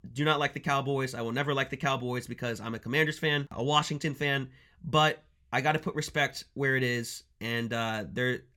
do not like the Cowboys. I will never like the Cowboys because I'm a Commanders fan, a Washington fan, but I got to put respect where it is, and uh, there